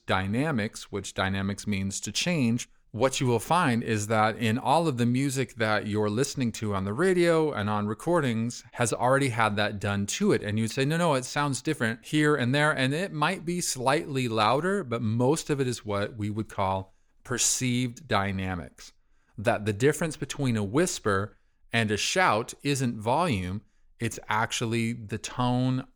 dynamics which dynamics means to change what you will find is that in all of the music that you're listening to on the radio and on recordings has already had that done to it and you'd say no no it sounds different here and there and it might be slightly louder but most of it is what we would call Perceived dynamics that the difference between a whisper and a shout isn't volume, it's actually the tone